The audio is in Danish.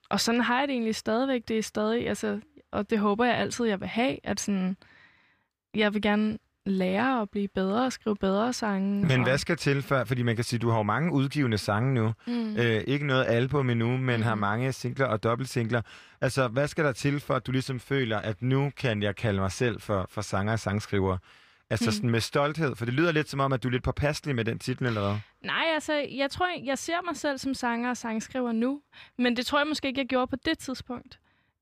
Og sådan har jeg det egentlig stadigvæk. Det er stadig, altså, og det håber jeg altid, jeg vil have, at sådan, jeg vil gerne lære at blive bedre og skrive bedre sange. Men og... hvad skal til for, fordi man kan sige, at du har jo mange udgivende sange nu. Mm. Øh, ikke noget album endnu, men mm-hmm. har mange singler og dobbeltsingler. Altså, hvad skal der til for, at du ligesom føler, at nu kan jeg kalde mig selv for, for sanger og sangskriver? Altså mm. sådan med stolthed, for det lyder lidt som om, at du er lidt påpasselig med den titel, eller hvad? Nej, altså, jeg tror jeg, jeg, ser mig selv som sanger og sangskriver nu, men det tror jeg måske ikke, jeg gjorde på det tidspunkt.